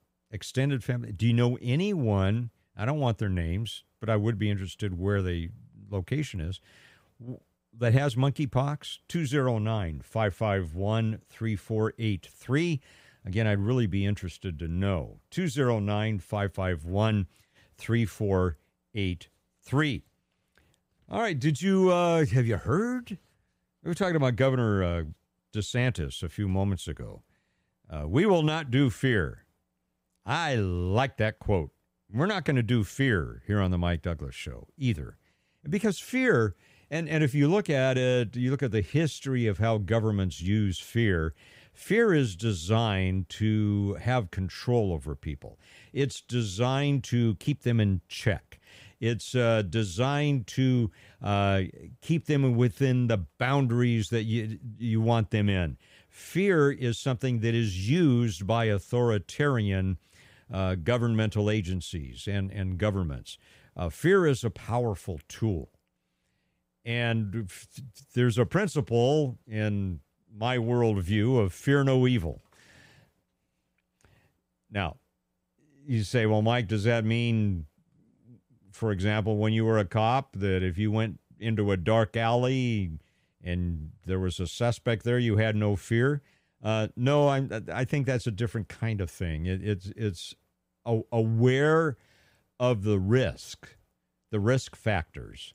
Extended family. Do you know anyone? I don't want their names, but I would be interested where the location is that has monkeypox. 209 551 3483. Again, I'd really be interested to know. 209 551 3483. All right. Did you uh, have you heard? We were talking about Governor uh, DeSantis a few moments ago. Uh, we will not do fear. I like that quote. We're not going to do fear here on the Mike Douglas show either. because fear, and, and if you look at it, you look at the history of how governments use fear, fear is designed to have control over people. It's designed to keep them in check. It's uh, designed to uh, keep them within the boundaries that you you want them in. Fear is something that is used by authoritarian, uh, governmental agencies and and governments, uh, fear is a powerful tool, and f- there's a principle in my worldview of fear no evil. Now, you say, well, Mike, does that mean, for example, when you were a cop, that if you went into a dark alley and there was a suspect there, you had no fear? Uh, no, i I think that's a different kind of thing. It, it's it's aware of the risk, the risk factors,